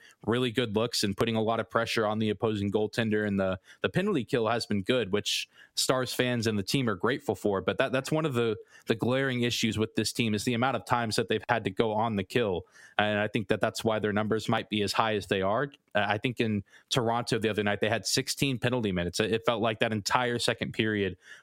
really good looks and putting a lot of pressure on the opposing goaltender. And the, the penalty kill has been good, which stars fans and the team are grateful for. But that, that's one of the the glaring issues with this team is the amount of times that they've had to go on the kill and i think that that's why their numbers might be as high as they are uh, i think in toronto the other night they had 16 penalty minutes it felt like that entire second period